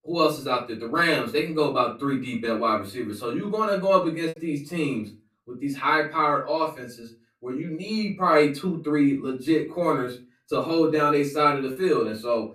who else is out there? The Rams, they can go about 3 deep at wide receiver. So you're going to go up against these teams with these high powered offenses where you need probably 2-3 legit corners to hold down a side of the field and so